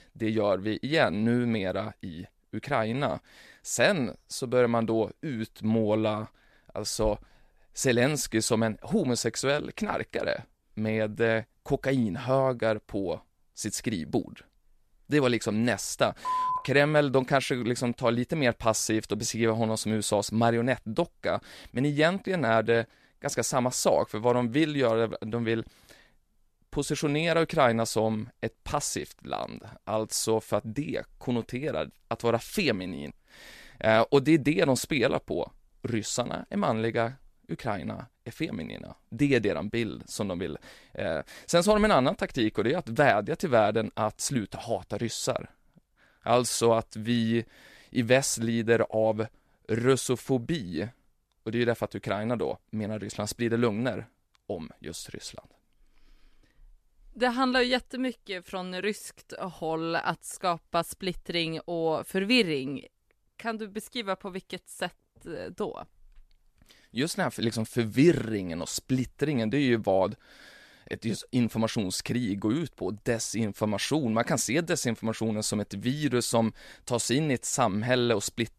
det gör vi igen numera i Ukraina. Sen så börjar man då utmåla, alltså Zelensky som en homosexuell knarkare med kokainhögar på sitt skrivbord. Det var liksom nästa. Kreml, de kanske liksom tar lite mer passivt och beskriver honom som USAs marionettdocka, men egentligen är det ganska samma sak, för vad de vill göra, de vill positionera Ukraina som ett passivt land. Alltså för att det konnoterar att vara feminin. Eh, och det är det de spelar på. Ryssarna är manliga, Ukraina är feminina. Det är deras bild som de vill. Eh, sen så har de en annan taktik och det är att vädja till världen att sluta hata ryssar. Alltså att vi i väst lider av russofobi. Och det är därför att Ukraina då, menar Ryssland, sprider lögner om just Ryssland. Det handlar ju jättemycket från ryskt håll att skapa splittring och förvirring. Kan du beskriva på vilket sätt då? Just den här liksom förvirringen och splittringen, det är ju vad ett informationskrig går ut på, desinformation. Man kan se desinformationen som ett virus som tar in i ett samhälle och